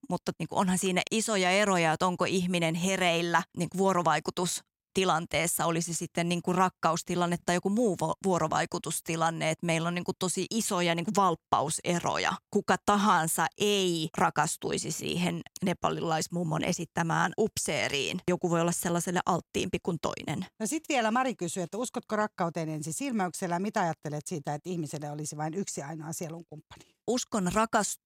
mutta niin kuin onhan siinä isoja eroja, että onko ihminen hereillä niin kuin vuorovaikutus. Tilanteessa olisi sitten niin kuin rakkaustilanne tai joku muu vuorovaikutustilanne, että meillä on niin kuin tosi isoja niin kuin valppauseroja. Kuka tahansa ei rakastuisi siihen nepalilaismummon esittämään upseeriin. Joku voi olla sellaiselle alttiimpi kuin toinen. No sitten vielä Mari kysyy, että uskotko rakkauteen ensi silmäyksellä Mitä ajattelet siitä, että ihmiselle olisi vain yksi ainoa sielun kumppani? Uskon